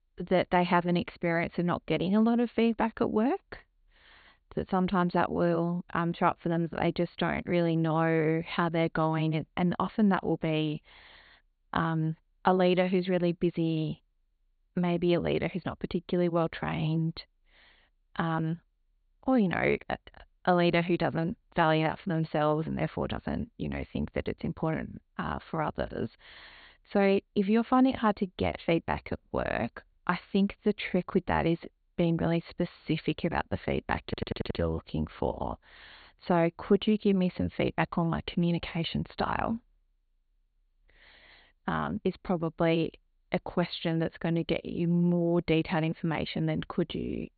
that they have an experience of not getting a lot of feedback at work. That sometimes that will um show up for them that they just don't really know how they're going and often that will be um a leader who's really busy, maybe a leader who's not particularly well trained, um or you know a leader who doesn't value that for themselves and therefore doesn't you know think that it's important uh, for others so if you're finding it hard to get feedback at work i think the trick with that is being really specific about the feedback you're looking for so could you give me some feedback on my communication style um, is probably a question that's going to get you more detailed information than could you